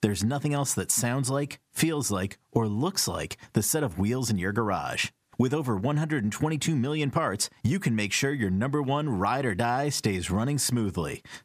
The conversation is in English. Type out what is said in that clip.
There's nothing else that sounds like, feels like, or looks like the set of wheels in your garage. With over 122 million parts, you can make sure your number one ride or die stays running smoothly,